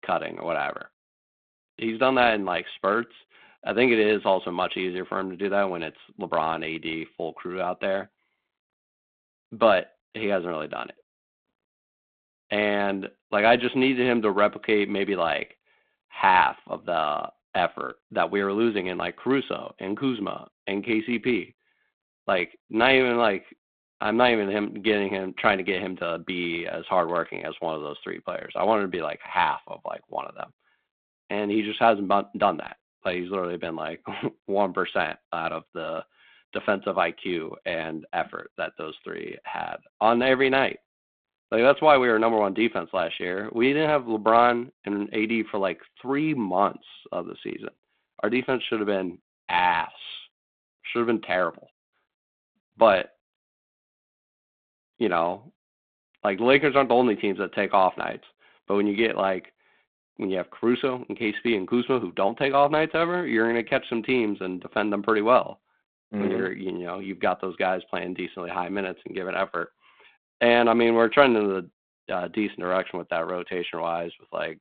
cutting or whatever. He's done that in like spurts. I think it is also much easier for him to do that when it's LeBron, AD, full crew out there. But he hasn't really done it. And like, I just needed him to replicate maybe like half of the effort that we were losing in like Caruso and Kuzma and KCP. Like, not even like, I'm not even him getting him trying to get him to be as hardworking as one of those three players. I wanted to be like half of like one of them. And he just hasn't done that. Like, he's literally been like 1% out of the defensive IQ and effort that those three had on every night. Like that's why we were number one defense last year. We didn't have LeBron and AD for like three months of the season. Our defense should have been ass, should have been terrible. But, you know, like the Lakers aren't the only teams that take off nights. But when you get like when you have Caruso and KSP and Kuzma who don't take off nights ever, you're going to catch some teams and defend them pretty well. When mm-hmm. You're, you know, you've got those guys playing decently high minutes and giving effort. And, I mean, we're trending in a uh, decent direction with that rotation-wise with, like,